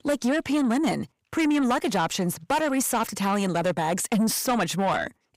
like European linen, premium luggage options, buttery soft Italian leather bags, and so much more.